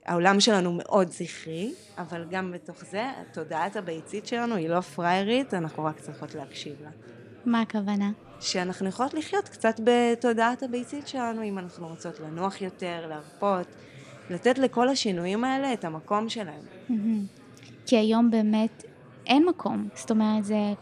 העולם שלנו מאוד זכרי אבל גם בתוך זה תודעת הביצית שלנו היא לא פראיירית אנחנו רק צריכות להקשיב לה. מה הכוונה? שאנחנו יכולות לחיות קצת בתודעת הביצית שלנו, אם אנחנו רוצות לנוח יותר, להרפות, לתת לכל השינויים האלה את המקום שלהם. כי, כי היום באמת אין מקום, זאת אומרת זה